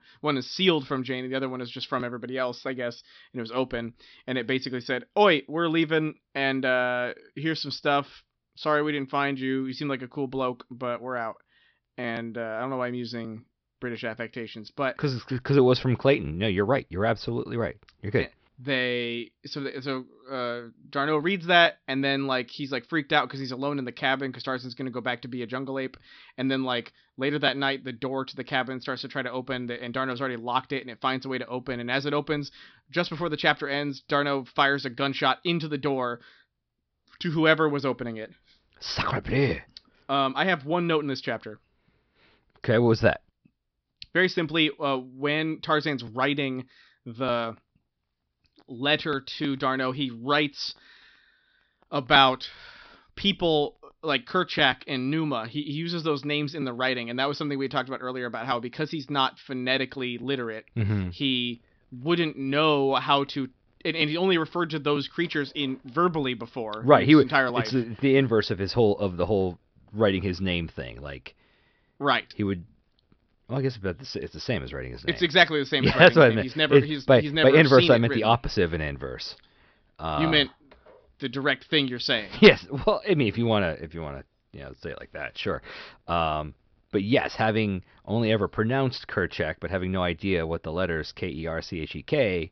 one is sealed from Jane. And the other one is just from everybody else, I guess. And it was open. And it basically said, "Oi, we're leaving. And uh, here's some stuff. Sorry, we didn't find you. You seem like a cool bloke, but we're out. And uh, I don't know why I'm using British affectations, but because it was from Clayton. No, you're right. You're absolutely right. You're good. And- they so, the, so uh, Darno reads that and then like he's like freaked out because he's alone in the cabin because Tarzan's gonna go back to be a jungle ape. And then, like, later that night, the door to the cabin starts to try to open, the, and Darno's already locked it and it finds a way to open. And as it opens, just before the chapter ends, Darno fires a gunshot into the door to whoever was opening it. Sacre bleu. Um, I have one note in this chapter. Okay, what was that? Very simply, uh, when Tarzan's writing the Letter to Darno. He writes about people like Kerchak and Numa. He, he uses those names in the writing, and that was something we talked about earlier about how because he's not phonetically literate, mm-hmm. he wouldn't know how to, and, and he only referred to those creatures in verbally before. Right. He his would entire life. It's the, the inverse of his whole of the whole writing his name thing. Like, right. He would. Well, I guess it's the same as writing his name. It's exactly the same. Yeah, as writing that's what his name. I meant. He's never. He's, by, he's never. By inverse, seen I meant written. the opposite. of an inverse, uh, you meant the direct thing you're saying. Yes. Well, I mean, if you wanna, if you wanna, you know, say it like that, sure. Um, but yes, having only ever pronounced Kerchak, but having no idea what the letters K E R C H E K